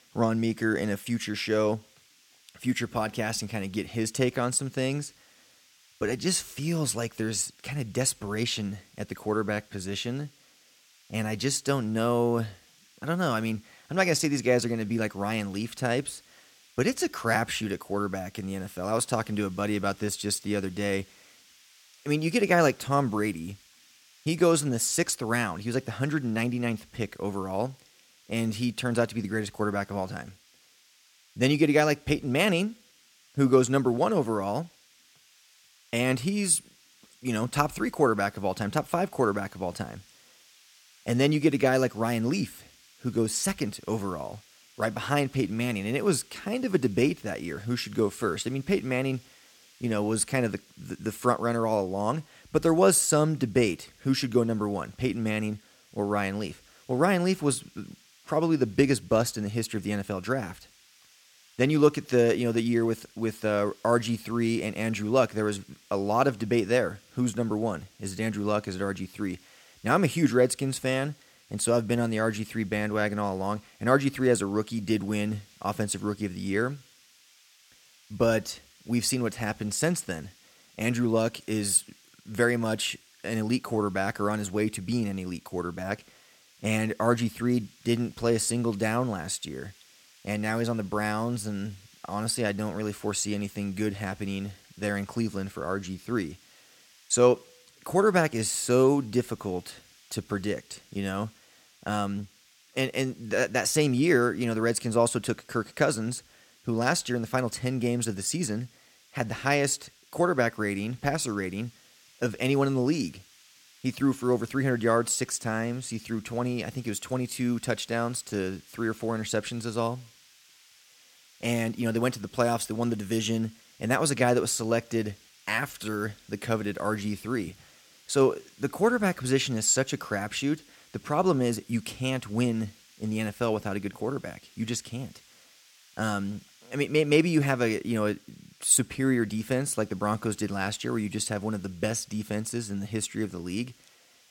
Ron Meeker in a future show, future podcast, and kind of get his take on some things. But it just feels like there's kind of desperation at the quarterback position. And I just don't know. I don't know. I mean, I'm not going to say these guys are going to be like Ryan Leaf types, but it's a crapshoot at quarterback in the NFL. I was talking to a buddy about this just the other day. I mean, you get a guy like Tom Brady. He goes in the sixth round. He was like the 199th pick overall, and he turns out to be the greatest quarterback of all time. Then you get a guy like Peyton Manning, who goes number one overall, and he's, you know, top three quarterback of all time, top five quarterback of all time. And then you get a guy like Ryan Leaf, who goes second overall, right behind Peyton Manning. And it was kind of a debate that year who should go first. I mean, Peyton Manning. You know, was kind of the the front runner all along, but there was some debate who should go number one: Peyton Manning or Ryan Leaf. Well, Ryan Leaf was probably the biggest bust in the history of the NFL draft. Then you look at the you know the year with with uh, RG three and Andrew Luck. There was a lot of debate there: who's number one? Is it Andrew Luck? Is it RG three? Now I'm a huge Redskins fan, and so I've been on the RG three bandwagon all along. And RG three as a rookie did win Offensive Rookie of the Year, but We've seen what's happened since then. Andrew Luck is very much an elite quarterback or on his way to being an elite quarterback. And RG3 didn't play a single down last year. And now he's on the Browns. And honestly, I don't really foresee anything good happening there in Cleveland for RG3. So, quarterback is so difficult to predict, you know? Um, and and th- that same year, you know, the Redskins also took Kirk Cousins who last year in the final 10 games of the season had the highest quarterback rating, passer rating of anyone in the league. He threw for over 300 yards 6 times. He threw 20, I think it was 22 touchdowns to three or four interceptions as all. And you know, they went to the playoffs, they won the division, and that was a guy that was selected after the coveted RG3. So the quarterback position is such a crapshoot. The problem is you can't win in the NFL without a good quarterback. You just can't. Um i mean maybe you have a, you know, a superior defense like the broncos did last year where you just have one of the best defenses in the history of the league